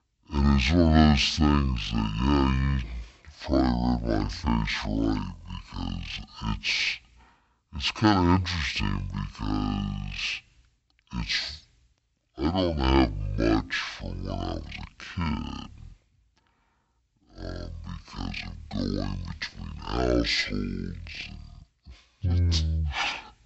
and it's one of those things that, yeah, you probably read my face right because it's, it's kind of interesting because it's, I don't have much from when I was a kid. Um, because of going between households and